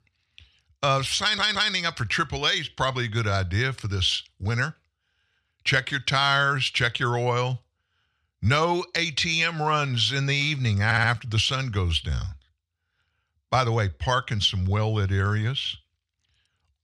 Uh, signing up for aaa is probably a good idea for this winter check your tires check your oil no atm runs in the evening after the sun goes down by the way park in some well-lit areas